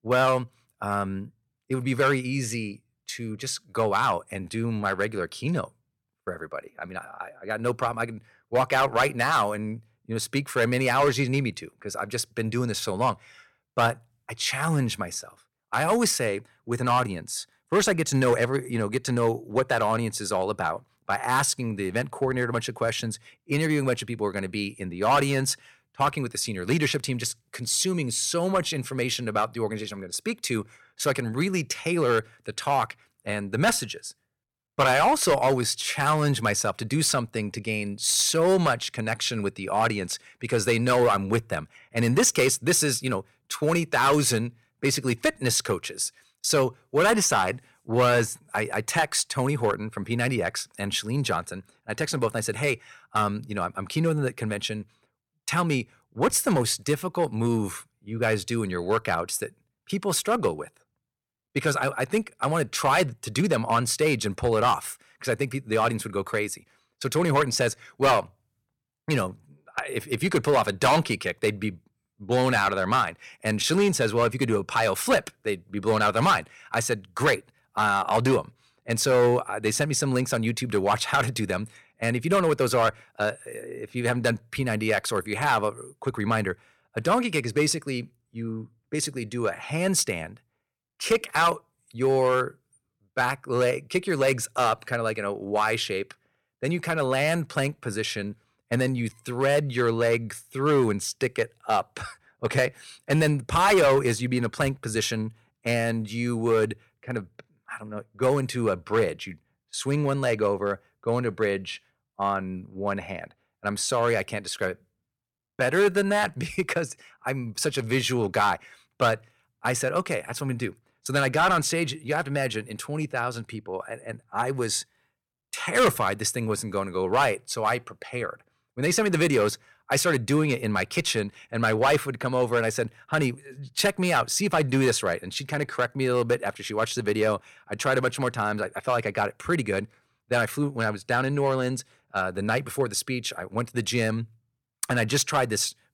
Well, um, it would be very easy to just go out and do my regular keynote for everybody. I mean, I, I got no problem. I can walk out right now and you know speak for as many hours as you need me to, because I've just been doing this so long. But I challenge myself. I always say with an audience. First I get to know every, you know, get to know what that audience is all about by asking the event coordinator a bunch of questions, interviewing a bunch of people who are going to be in the audience, talking with the senior leadership team, just consuming so much information about the organization I'm going to speak to so I can really tailor the talk and the messages. But I also always challenge myself to do something to gain so much connection with the audience because they know I'm with them. And in this case, this is, you know, 20,000 basically fitness coaches. So, what I decided was I, I text Tony Horton from P90X and shalene Johnson, and I texted them both, and I said, "Hey, um, you know I'm, I'm keynote in the convention. Tell me what's the most difficult move you guys do in your workouts that people struggle with because I, I think I want to try to do them on stage and pull it off because I think the audience would go crazy." So Tony Horton says, "Well, you know if, if you could pull off a donkey kick, they'd be." blown out of their mind and shalene says well if you could do a pile flip they'd be blown out of their mind i said great uh, i'll do them and so uh, they sent me some links on youtube to watch how to do them and if you don't know what those are uh, if you haven't done p90x or if you have a quick reminder a donkey kick is basically you basically do a handstand kick out your back leg kick your legs up kind of like in a y shape then you kind of land plank position and then you thread your leg through and stick it up. Okay. And then pio is you'd be in a plank position and you would kind of, I don't know, go into a bridge. You'd swing one leg over, go into a bridge on one hand. And I'm sorry, I can't describe it better than that because I'm such a visual guy. But I said, okay, that's what I'm gonna do. So then I got on stage. You have to imagine in 20,000 people, and, and I was terrified this thing wasn't gonna go right. So I prepared and they sent me the videos i started doing it in my kitchen and my wife would come over and i said honey check me out see if i do this right and she'd kind of correct me a little bit after she watched the video i tried a bunch more times i felt like i got it pretty good then i flew when i was down in new orleans uh, the night before the speech i went to the gym and i just tried this